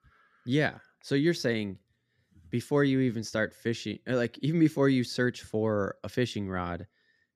Yeah. So you're saying before you even start fishing, like even before you search for a fishing rod,